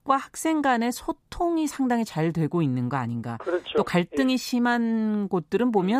학생 간의 소통이 상당히 잘 되고 있는 거 아닌가 그렇죠. 또 갈등이 예. 심한 곳들은 예.